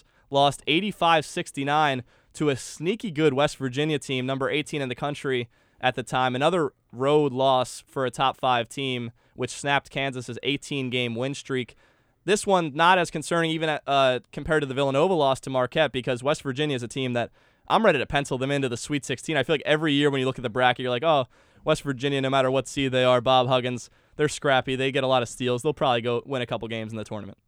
lost 85 69. To a sneaky good West Virginia team, number 18 in the country at the time. Another road loss for a top five team, which snapped Kansas's 18 game win streak. This one, not as concerning even uh, compared to the Villanova loss to Marquette because West Virginia is a team that I'm ready to pencil them into the Sweet 16. I feel like every year when you look at the bracket, you're like, oh, West Virginia, no matter what seed they are, Bob Huggins, they're scrappy. They get a lot of steals. They'll probably go win a couple games in the tournament.